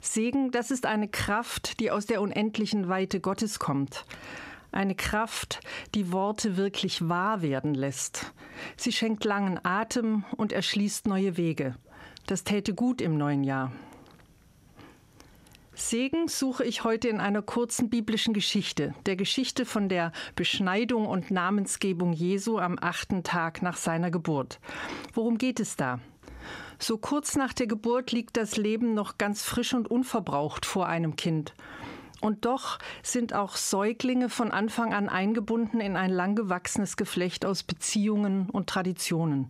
Segen, das ist eine Kraft, die aus der unendlichen Weite Gottes kommt. Eine Kraft, die Worte wirklich wahr werden lässt. Sie schenkt langen Atem und erschließt neue Wege. Das täte gut im neuen Jahr. Segen suche ich heute in einer kurzen biblischen Geschichte. Der Geschichte von der Beschneidung und Namensgebung Jesu am achten Tag nach seiner Geburt. Worum geht es da? So kurz nach der Geburt liegt das Leben noch ganz frisch und unverbraucht vor einem Kind. Und doch sind auch Säuglinge von Anfang an eingebunden in ein langgewachsenes Geflecht aus Beziehungen und Traditionen.